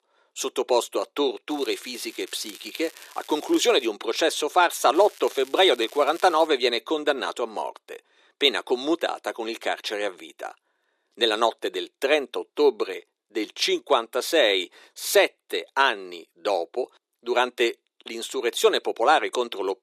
Sottoposto a torture fisiche e psichiche, a conclusione di un processo farsa, l'8 febbraio del 1949 viene condannato a morte. Pena commutata con il carcere a vita. Nella notte del 30 ottobre del 56, sette anni dopo, durante l'insurrezione popolare contro